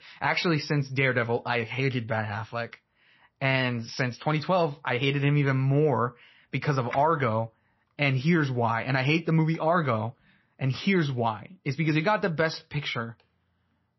actually since Daredevil I hated Ben Affleck and since 2012 I hated him even more because of Argo and here's why and I hate the movie Argo and here's why it's because it got the best picture